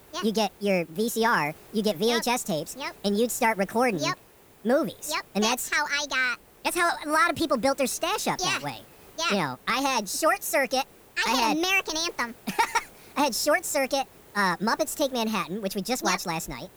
yeah. you get your vcr you get vhs yep. tapes yep. and you'd start recording yep. movies yep. and that's, that's how i got that's how a lot of people built their stash up yeah. that way yeah you know i had short circuit i had, I had american anthem i had short circuit uh muppets take manhattan which we just watched yep. last night